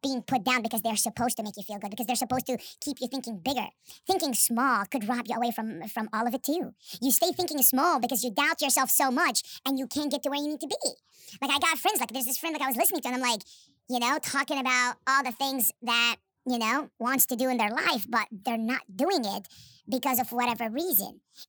being put down because they're supposed to make you feel good, because they're supposed to keep you thinking bigger. Thinking small could rob you away from, from all of it too. You stay thinking small because you doubt yourself so much and you can't get to where you need to be. Like I got friends like there's this friend like I was listening to and I'm like you know talking about all the things that you know wants to do in their life but they're not doing it because of whatever reason